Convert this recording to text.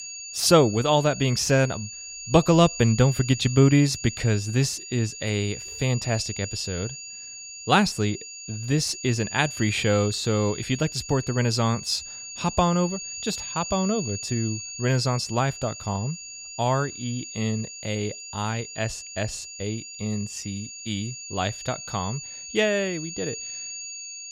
So, with all that being said, buckle up and don't forget your booties because this is a fantastic episode. Lastly, this is an ad-free show. So if you'd like to support the Renaissance, hop on over. Just hop on over to RenaissanceLife.com. R-E-N-A-I-S-S-A-N-C-E life.com. Yay, we did it.